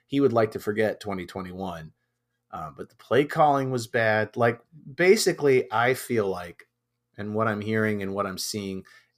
he would like to forget 2021 uh, but the play calling was bad like basically i feel like and what i'm hearing and what i'm seeing